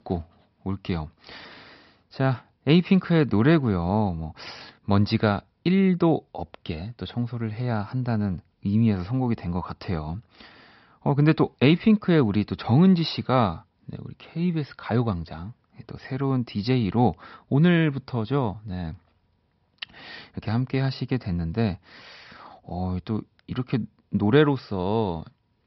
올게요. 자, 에이핑크의 노래고요. 뭐, 먼지가 1도 없게 또 청소를 해야 한다는 의미에서 선곡이 된것 같아요. 어 근데 또 에이핑크의 우리 또 정은지 씨가 네, 우리 KBS 가요광장 또 새로운 d j 로 오늘부터죠 네. 이렇게 함께 하시게 됐는데. 어, 또, 이렇게, 노래로서,